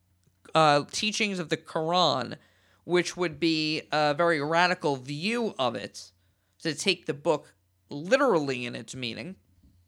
uh, teachings of the quran which would be a very radical view of it to take the book literally in its meaning